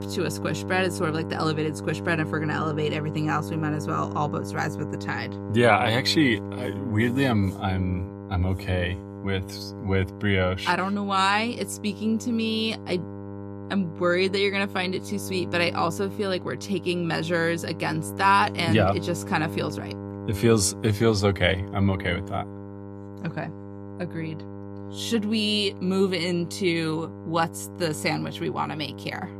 to a squish bread is sort of like the elevated squish bread if we're gonna elevate everything else we might as well all boats rise with the tide yeah i actually I, weirdly i'm i'm i'm okay with with brioche i don't know why it's speaking to me i I'm worried that you're gonna find it too sweet, but I also feel like we're taking measures against that and yeah. it just kinda of feels right. It feels it feels okay. I'm okay with that. Okay. Agreed. Should we move into what's the sandwich we wanna make here?